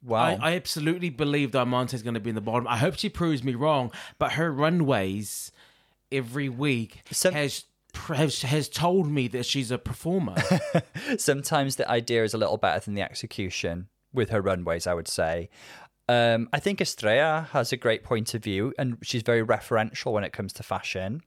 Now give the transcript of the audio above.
Wow! Well, I, I absolutely believe that Diamante's going to be in the bottom. I hope she proves me wrong. But her runways every week so- has. Has told me that she's a performer. Sometimes the idea is a little better than the execution with her runways, I would say. Um, I think Estrella has a great point of view and she's very referential when it comes to fashion.